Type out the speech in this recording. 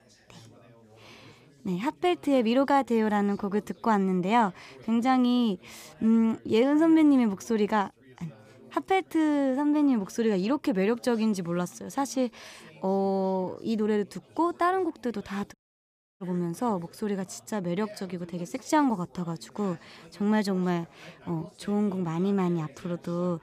네네핫 페트의 미로가 돼요라는 곡을 듣고 왔는데요 굉장히 음~ 예은 선배님의 목소리가 아니 핫 페트 선배님 목소리가 이렇게 매력적인지 몰랐어요 사실 어~ 이 노래를 듣고 다른 곡들도 다 들어보면서 목소리가 진짜 매력적이고 되게 섹시한 것 같아가지고 정말 정말 어~ 좋은 곡 많이 많이 앞으로도